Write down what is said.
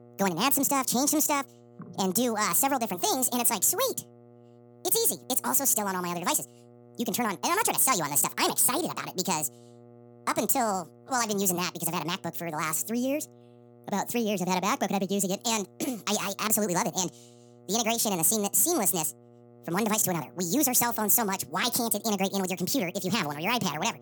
go in and add some stuff change some stuff and do uh, several different things. And it's like, sweet. It's easy. It's also still on all my other devices. You can turn on, and I'm not trying to sell you on this stuff. I'm excited about it because up until, well, I've been using that because I've had a MacBook for the last three years. About three years, I've had a MacBook and I've been using it. And I, I absolutely love it. And the integration and the seam, seamlessness. From one device to another, we use our cell phones so much. Why can't it integrate in with your computer if you have one or your iPad or whatever?